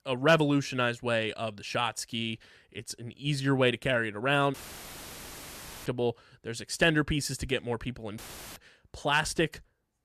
a revolutionized way of the shot ski. it's an easier way to carry it around. compactable. there's extender pieces to get more people involved. plastic